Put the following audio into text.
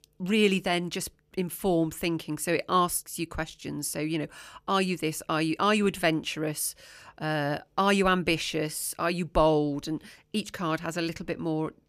really then just inform thinking. So it asks you questions. So you know, are you this? Are you are you adventurous? Uh, are you ambitious? Are you bold? And each card has a little bit more